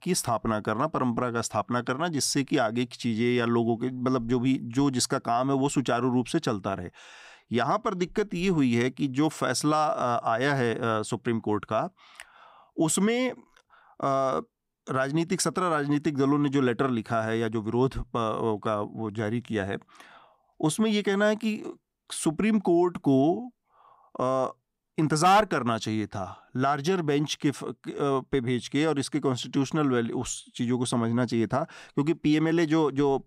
की स्थापना करना परंपरा का स्थापना करना जिससे कि आगे की चीज़ें या लोगों के मतलब जो भी जो जिसका काम है वो सुचारू रूप से चलता रहे यहाँ पर दिक्कत ये हुई है कि जो फैसला आया है सुप्रीम कोर्ट का उसमें आ, राजनीतिक सत्रह राजनीतिक दलों ने जो लेटर लिखा है या जो विरोध वो, का वो जारी किया है उसमें ये कहना है कि सुप्रीम कोर्ट को आ, इंतज़ार करना चाहिए था लार्जर बेंच के पे भेज के और इसके कॉन्स्टिट्यूशनल वैल्यू उस चीज़ों को समझना चाहिए था क्योंकि पी एम एल ए जो जो